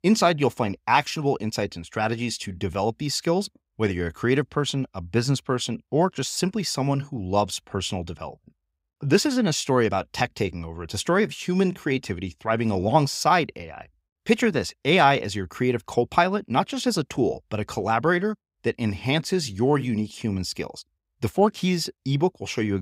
Inside, you'll find actionable insights and strategies to develop these skills, whether you're a creative person, a business person, or just simply someone who loves personal development. This isn't a story about tech taking over. It's a story of human creativity thriving alongside AI. Picture this AI as your creative co pilot, not just as a tool, but a collaborator that enhances your unique human skills. The Four Keys eBook will show you